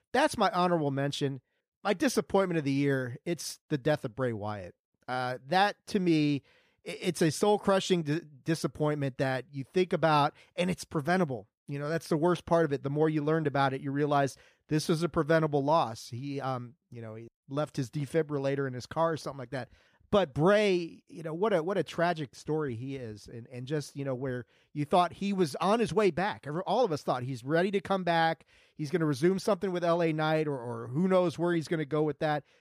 that's my honorable mention my disappointment of the year it's the death of Bray Wyatt uh, that to me, it's a soul crushing d- disappointment that you think about, and it's preventable. You know that's the worst part of it. The more you learned about it, you realize this was a preventable loss. He, um, you know, he left his defibrillator in his car or something like that. But Bray, you know what a what a tragic story he is, and and just you know where you thought he was on his way back. All of us thought he's ready to come back. He's going to resume something with LA Knight, or or who knows where he's going to go with that.